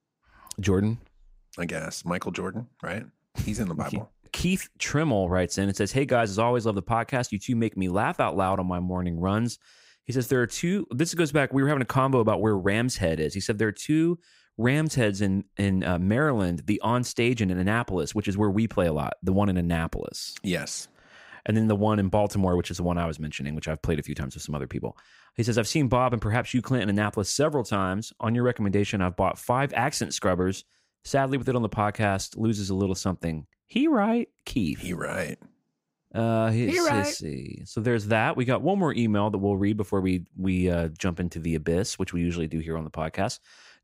Jordan. I guess Michael Jordan, right? He's in the Bible. Keith Trimmel writes in and says, Hey guys, as always, love the podcast. You two make me laugh out loud on my morning runs. He says, There are two. This goes back. We were having a combo about where Ram's Head is. He said, There are two Ramsheads in in uh, Maryland, the on stage in Annapolis, which is where we play a lot. The one in Annapolis. Yes. And then the one in Baltimore, which is the one I was mentioning, which I've played a few times with some other people. He says, I've seen Bob and perhaps you, Clint, in Annapolis several times. On your recommendation, I've bought five accent scrubbers sadly with it on the podcast loses a little something he right Keith. he right uh his he right. Sissy. so there's that we got one more email that we'll read before we we uh, jump into the abyss which we usually do here on the podcast